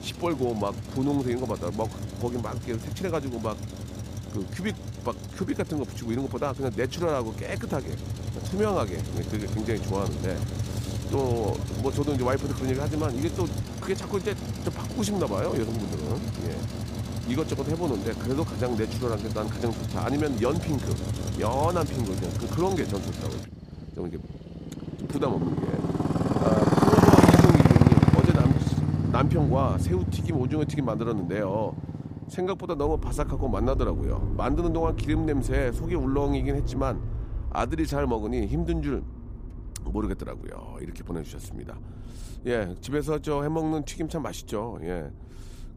분홍색인 거 봤다 막 거기 막 이렇게 색칠해가지고 막그 큐빅 막 큐빅 같은 거 붙이고 이런 것보다 그냥 내추럴하고 깨끗하게 투명하게 그게 굉장히 좋아하는데 또뭐 저도 이제 와이프한테 그런 얘기 하지만 이게 또 그게 자꾸 이제 좀 바꾸고 싶나 봐요, 여성분들은. 예. 이것저것 해 보는데 그래도 가장 내추럴한 게난 가장 좋다. 아니면 연핑크, 연한 핑크 그냥 그런게전 좋더라고요. 좀, 이렇게, 좀 부담 없는 게. 어, 클로버 2016님. 어제 남 남편과 새우 튀김, 오징어 튀김 만들었는데요. 생각보다 너무 바삭하고 맛나더라고요. 만드는 동안 기름 냄새에 속이 울렁이긴 했지만 아들이 잘 먹으니 힘든 줄 모르겠더라고요. 이렇게 보내주셨습니다. 예, 집에서 저 해먹는 튀김 참 맛있죠. 예.